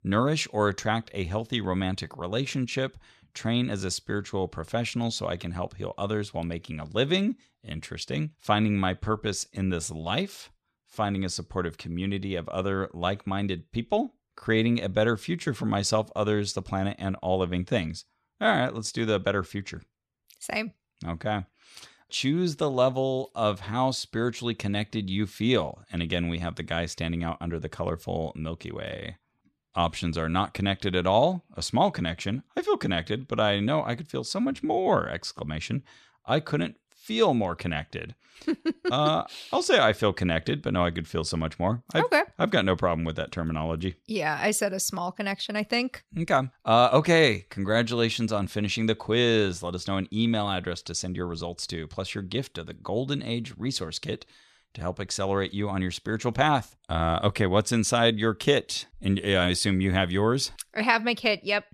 Nourish or attract a healthy romantic relationship. Train as a spiritual professional so I can help heal others while making a living. Interesting. Finding my purpose in this life. Finding a supportive community of other like minded people. Creating a better future for myself, others, the planet, and all living things. All right, let's do the better future. Same. Okay. Choose the level of how spiritually connected you feel. And again, we have the guy standing out under the colorful Milky Way. Options are not connected at all, a small connection, I feel connected, but I know I could feel so much more exclamation. I couldn't Feel more connected. uh, I'll say I feel connected, but no, I could feel so much more. I've, okay, I've got no problem with that terminology. Yeah, I said a small connection. I think. Okay. Uh, okay. Congratulations on finishing the quiz. Let us know an email address to send your results to, plus your gift of the Golden Age Resource Kit to help accelerate you on your spiritual path. Uh, okay, what's inside your kit? And I assume you have yours. I have my kit. Yep.